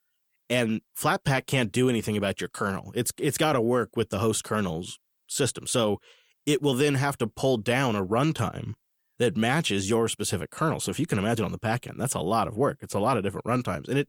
and Flatpak can't do anything about your kernel. It's, it's got to work with the host kernel's system. So it will then have to pull down a runtime that matches your specific kernel. So if you can imagine on the back that's a lot of work. It's a lot of different runtimes and